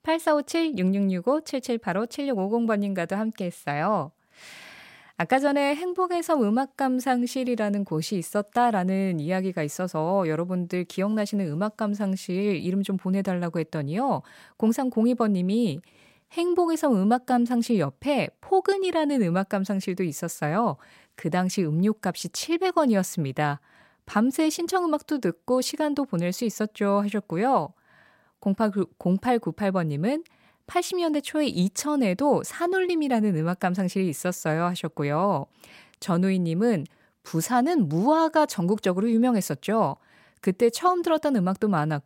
8457-6665-7785-7650번님과도 함께 했어요. 아까 전에 행복에서 음악감상실이라는 곳이 있었다라는 이야기가 있어서 여러분들 기억나시는 음악감상실 이름 좀 보내달라고 했더니요. 0302번님이 행복의서 음악 감상실 옆에 포근이라는 음악 감상실도 있었어요. 그 당시 음료값이 700원이었습니다. 밤새 신청 음악도 듣고 시간도 보낼 수 있었죠. 하셨고요. 089, 0898번님은 80년대 초에 2천에도 산울림이라는 음악 감상실이 있었어요. 하셨고요. 전우희님은 부산은 무화가 전국적으로 유명했었죠. 그때 처음 들었던 음악도